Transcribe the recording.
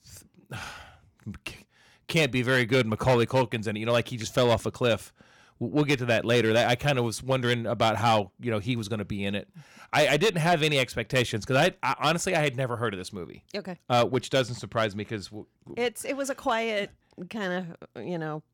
can't be very good. Macaulay Culkin's and you know like he just fell off a cliff. We'll get to that later. That I kind of was wondering about how you know he was going to be in it. I, I didn't have any expectations because I, I honestly I had never heard of this movie. Okay, uh, which doesn't surprise me because it's it was a quiet. Kind of you know,